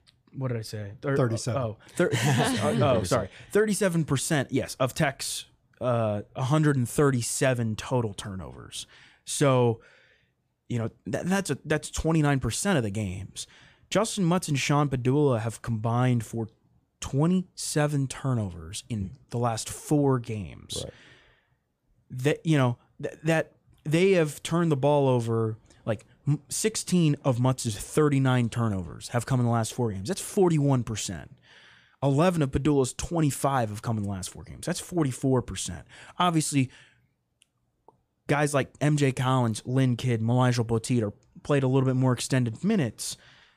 What did I say? Thir- 37. Oh, oh. oh, sorry. 37%, yes, of Tech's uh, 137 total turnovers. So, you know, that, that's, a, that's 29% of the games. Justin Mutz and Sean Padula have combined for 27 turnovers in the last four games. Right. That, you know, that, that they have turned the ball over. 16 of mutz's 39 turnovers have come in the last four games that's 41% 11 of padula's 25 have come in the last four games that's 44% obviously guys like mj collins lynn kidd botite botita played a little bit more extended minutes